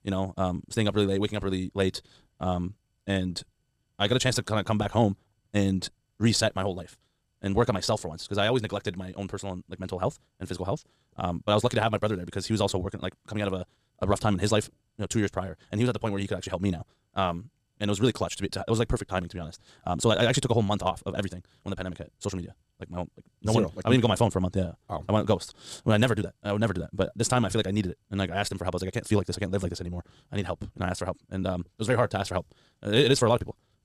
you know, um, staying up really late, waking up really late, um, and I got a chance to kind of come back home, and reset my whole life. And work on myself for once because I always neglected my own personal and like mental health and physical health. Um, but I was lucky to have my brother there because he was also working like coming out of a, a, rough time in his life, you know, two years prior, and he was at the point where he could actually help me now. Um, and it was really clutch to be to it was like perfect timing to be honest. Um, so I, I actually took a whole month off of everything when the pandemic hit. Social media, like my own, like no Zero. one. Like I wouldn't even go on my phone for a month. Yeah. I want a ghost when I, mean, I never do that. I would never do that But this time I feel like I needed it and like I asked him for help I was like, I can't feel like this. I can't live like this anymore I need help and I asked for help and um, it was very hard to ask for help It is for a lot of people